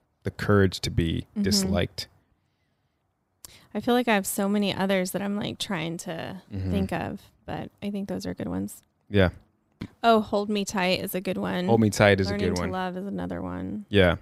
The Courage to Be mm-hmm. Disliked. I feel like I have so many others that I'm like trying to mm-hmm. think of, but I think those are good ones. Yeah. Oh, Hold Me Tight is a good one. Hold Me Tight is Learning a good one. To love is another one. Yeah.